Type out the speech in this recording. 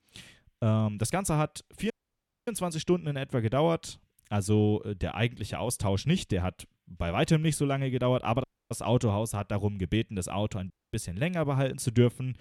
Ähm, das Ganze hat 24 Stunden in etwa gedauert. Also der eigentliche Austausch nicht, der hat bei weitem nicht so lange gedauert, aber das Autohaus hat darum gebeten, das Auto ein bisschen länger behalten zu dürfen,